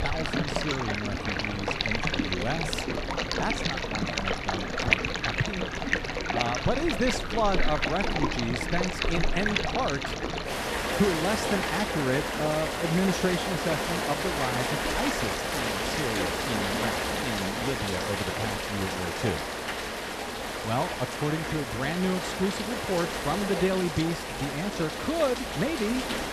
Syrian refugees into the U.S. That's not going to make Donald Trump happy. Uh, but is this flood of refugees thanks in any part to a less than accurate uh, administration assessment of the rise of ISIS in Syria, in Iraq, in Libya over the past year or two? Well, according to a brand new exclusive report from the Daily Beast, the answer could maybe